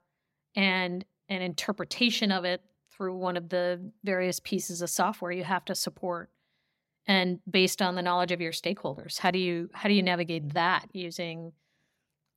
and an interpretation of it through one of the various pieces of software you have to support, and based on the knowledge of your stakeholders. How do you how do you navigate that using